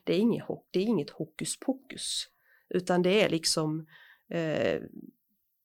det, det är inget hokus pokus. Utan det är, liksom,